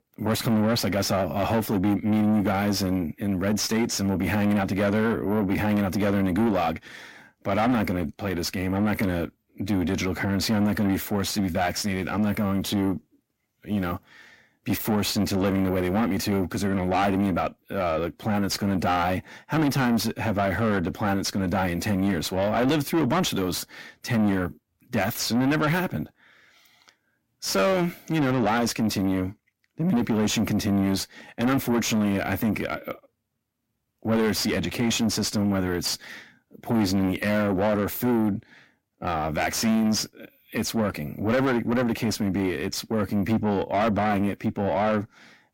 Worst come to worst, I guess I'll, I'll hopefully be meeting you guys in in red states, and we'll be hanging out together, or we'll be hanging out together in a gulag. But I'm not going to play this game. I'm not going to do digital currency. I'm not going to be forced to be vaccinated. I'm not going to, you know, be forced into living the way they want me to because they're going to lie to me about uh, the planet's going to die. How many times have I heard the planet's going to die in 10 years? Well, I lived through a bunch of those 10 year deaths and it never happened. So, you know, the lies continue, the manipulation continues. And unfortunately, I think uh, whether it's the education system, whether it's poison in the air, water, food, uh vaccines, it's working. Whatever whatever the case may be, it's working. People are buying it, people are